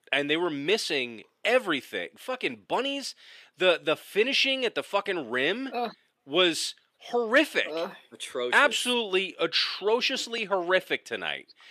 and they were missing everything. Fucking bunnies. The the finishing at the fucking rim uh. was. Horrific, uh, atrocious. absolutely atrociously horrific tonight,